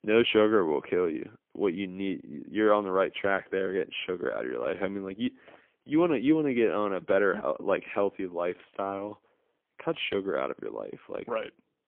no sugar will kill you what you need you're on the right track there getting sugar out of your life i mean like you want to you want to you wanna get on a better like healthy lifestyle cut sugar out of your life like right